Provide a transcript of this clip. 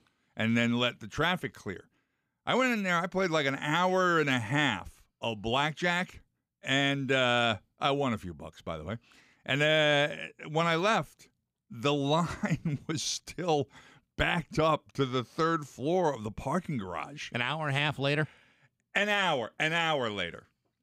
and then let the traffic clear. I went in there, I played like an hour and a half of blackjack, and uh, I won a few bucks, by the way. And uh, when I left, the line was still backed up to the third floor of the parking garage an hour and a half later an hour an hour later